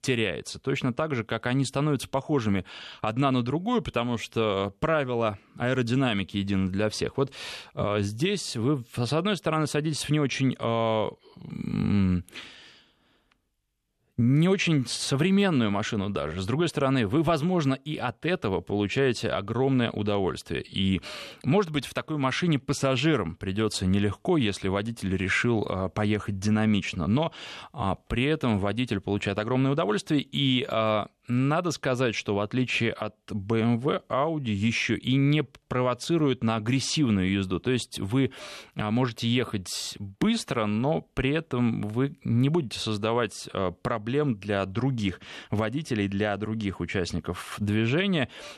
теряется. Точно так же, как они становятся похожими одна на другую, потому что правила аэродинамики едины для всех. Вот э, здесь вы, с одной стороны, садитесь в не очень... Э, э, не очень современную машину даже. С другой стороны, вы, возможно, и от этого получаете огромное удовольствие. И, может быть, в такой машине пассажирам придется нелегко, если водитель решил поехать динамично. Но при этом водитель получает огромное удовольствие. И надо сказать, что в отличие от BMW, Audi еще и не провоцирует на агрессивную езду. То есть вы можете ехать быстро, но при этом вы не будете создавать проблем для других водителей, для других участников движения.